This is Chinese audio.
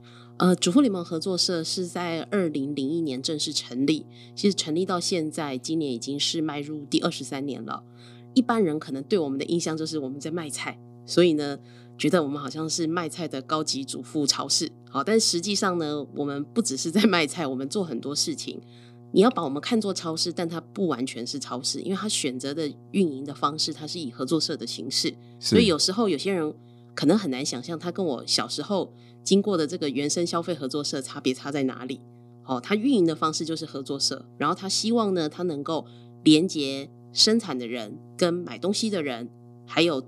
？呃，主妇联盟合作社是在二零零一年正式成立，其实成立到现在，今年已经是迈入第二十三年了。一般人可能对我们的印象就是我们在卖菜，所以呢。觉得我们好像是卖菜的高级主妇超市，好、哦，但实际上呢，我们不只是在卖菜，我们做很多事情。你要把我们看作超市，但它不完全是超市，因为它选择的运营的方式，它是以合作社的形式。所以有时候有些人可能很难想象，它跟我小时候经过的这个原生消费合作社差别差在哪里？哦，它运营的方式就是合作社，然后他希望呢，他能够连接生产的人跟买东西的人。还有